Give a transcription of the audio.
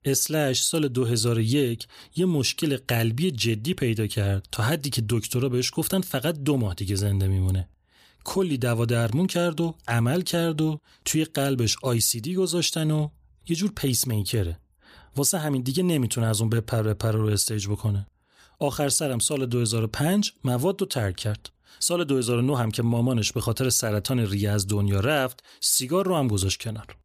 اسلش سال 2001 یه مشکل قلبی جدی پیدا کرد تا حدی که دکترها بهش گفتن فقط دو ماه دیگه زنده میمونه کلی دوا درمون کرد و عمل کرد و توی قلبش آی سی دی گذاشتن و یه جور پیس میکره واسه همین دیگه نمیتونه از اون به بپر بپره رو استیج بکنه آخر سرم سال 2005 مواد رو ترک کرد سال 2009 هم که مامانش به خاطر سرطان ریه از دنیا رفت سیگار رو هم گذاشت کنار